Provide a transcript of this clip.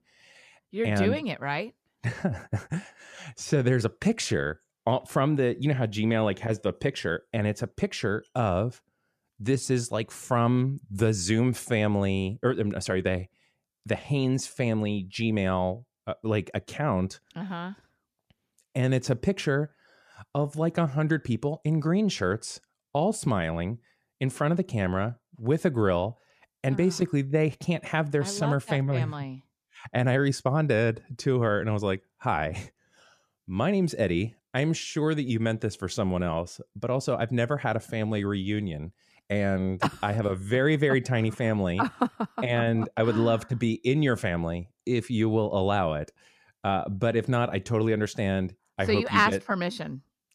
You're and- doing it right. so there's a picture from the you know how Gmail like has the picture and it's a picture of this is like from the zoom family or sorry they the, the Haynes family Gmail uh, like account uh-huh and it's a picture of like a hundred people in green shirts all smiling in front of the camera with a grill and uh-huh. basically they can't have their I summer family. family. And I responded to her and I was like, Hi, my name's Eddie. I'm sure that you meant this for someone else, but also I've never had a family reunion. And I have a very, very tiny family. And I would love to be in your family if you will allow it. Uh, but if not, I totally understand. I so hope you, you asked get. permission.